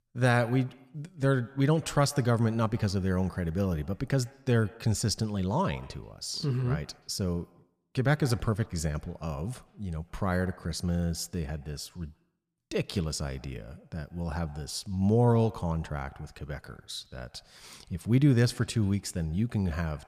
that we they we don't trust the government not because of their own credibility, but because they're consistently lying to us. Mm-hmm. Right. So Quebec is a perfect example of, you know, prior to Christmas they had this ridiculous idea that we'll have this moral contract with Quebecers that if we do this for two weeks, then you can have